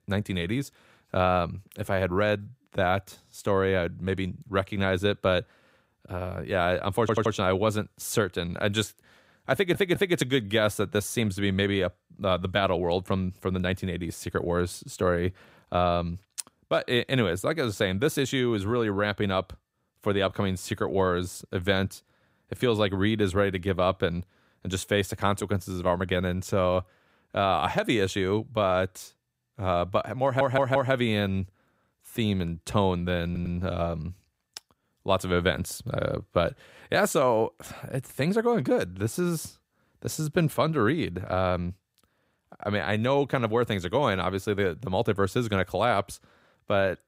ni- 1980s. Um, if I had read. That story I'd maybe recognize it, but uh, yeah unfortunately i wasn't certain I just I think it's a good guess that this seems to be maybe a uh, the battle world from from the 1980s secret wars story um, but anyways, like I was saying, this issue is really ramping up for the upcoming secret wars event. It feels like Reed is ready to give up and and just face the consequences of Armageddon so uh, a heavy issue, but uh, but more heavy in theme and tone than um, lots of events uh, but yeah so it, things are going good this is this has been fun to read um, i mean i know kind of where things are going obviously the, the multiverse is going to collapse but